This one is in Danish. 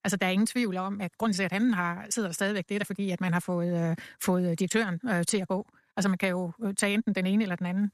Altså, der er ingen tvivl om, at grunden til, at han har, sidder der stadigvæk, det er da fordi, at man har fået, øh, fået direktøren øh, til at gå. Altså, man kan jo øh, tage enten den ene eller den anden.